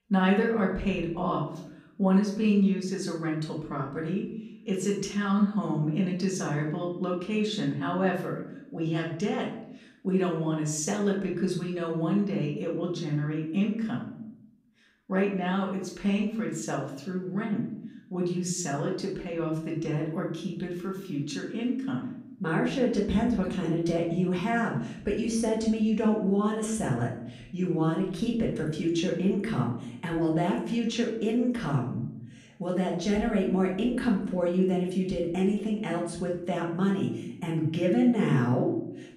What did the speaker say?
Neither are paid off. One is being used as a rental property. It's a town home in a desirable location. However, we have debt. We don't want to sell it because we know one day it will generate income. Right now, it's paying for itself through rent. Would you sell it to pay off the debt or keep it for future income? Marsha, it depends what kind of debt you have, but you said to me you don't want to sell it. You want to keep it for future income. And will that future income, will that generate more income for you than if you did anything else with that money? And given now